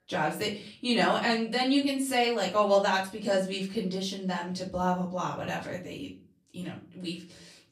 jobs, that you know. And then you can say like, oh well, that's because we've conditioned them to blah blah blah, whatever they, you know, we've